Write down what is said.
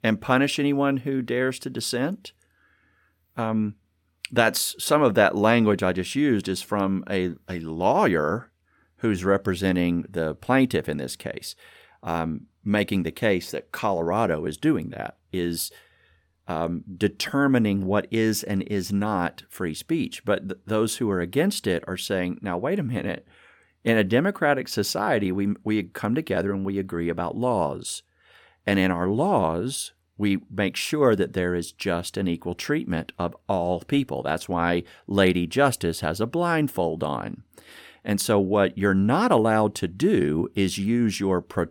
and punish anyone who dares to dissent. Um, that's some of that language I just used is from a, a lawyer who's representing the plaintiff in this case, um, making the case that Colorado is doing that, is um, determining what is and is not free speech. But th- those who are against it are saying, now, wait a minute. In a democratic society, we, we come together and we agree about laws. And in our laws, we make sure that there is just and equal treatment of all people. That's why Lady Justice has a blindfold on. And so, what you're not allowed to do is use your